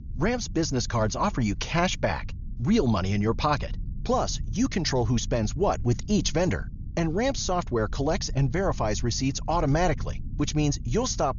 ramp's business cards offer you cash back real money in your pocket plus you control who spends what with each vendor and RAMP software collects and verifies receipts automatically, which means you'll stop